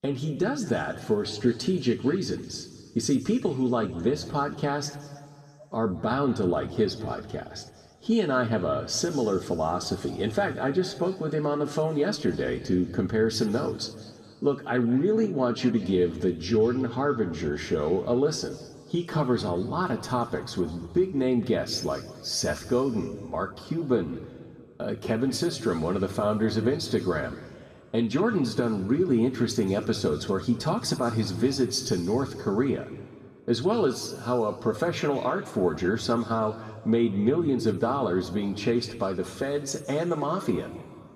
and he does that for strategic reasons. You see, people who like this podcast are bound to like his podcast. He and I have a similar philosophy. In fact, I just spoke with him on the phone yesterday to compare some notes. Look, I really want you to give the Jordan Harbinger show a listen. He covers a lot of topics with big name guests like Seth Godin, Mark Cuban, uh, Kevin Systrom, one of the founders of Instagram. And Jordan's done really interesting episodes where he talks about his visits to North Korea. As well as how a professional art forger somehow made millions of dollars being chased by the feds and the mafia.